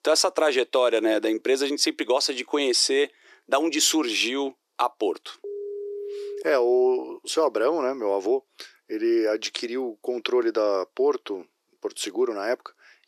essa trajetória, né, da empresa, a gente sempre gosta de conhecer da onde surgiu a Porto. É, o, o seu Abrão, né, meu avô. Ele adquiriu o controle da Porto, Porto Seguro na época,